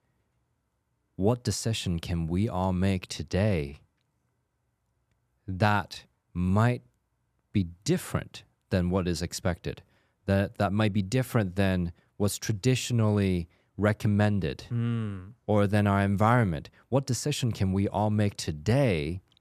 what decision can we all make today? That might be different than what is expected that that might be different than what's traditionally recommended mm. or than our environment. What decision can we all make today